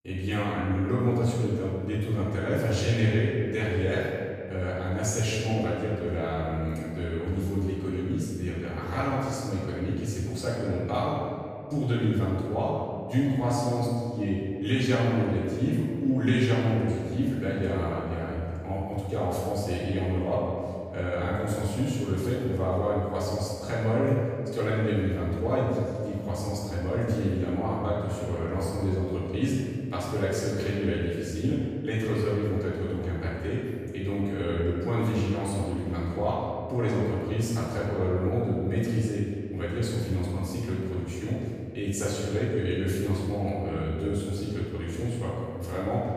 eh bien l'augmentation des taux, des taux d'intérêt va générer derrière euh, un assèchement, on va dire, de la, de, au niveau de l'économie, c'est-à-dire de, un ralentissement économique. Et c'est pour ça que l'on parle pour 2023 d'une croissance qui est légèrement négative ou légèrement positive. Là, il y a, il y a en, en tout cas en France et, et en Europe, euh, un consensus sur le fait qu'on va avoir une croissance très molle sur l'année 2023. Et dit, qui dit croissance très molle dit évidemment impact sur l'ensemble des entreprises parce que l'accès au crédit va être difficile, les treasuries vont être donc impactées. Et donc euh, le point de vigilance en 2023 pour les entreprises sera très probablement de maîtriser, on va dire, son financement de cycle de production et de s'assurer que le financement de son cycle de production soit vraiment